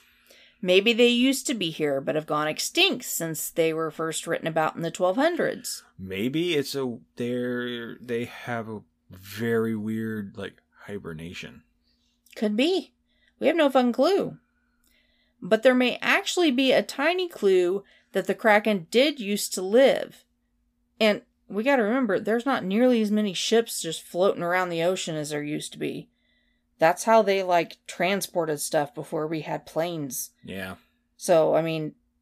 maybe they used to be here but have gone extinct since they were first written about in the 1200s maybe it's a they they have a very weird, like hibernation. Could be. We have no fun clue. But there may actually be a tiny clue that the Kraken did used to live. And we got to remember, there's not nearly as many ships just floating around the ocean as there used to be. That's how they like transported stuff before we had planes. Yeah. So, I mean,